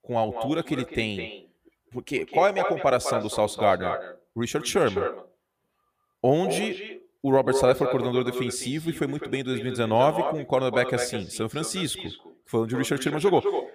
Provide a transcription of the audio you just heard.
com a altura que ele tem, porque qual é a minha comparação do South Gardner? Richard Sherman. Onde o Robert Salé foi o coordenador defensivo e foi muito bem em 2019 com um cornerback assim, São Francisco, que foi onde o Richard Sherman jogou.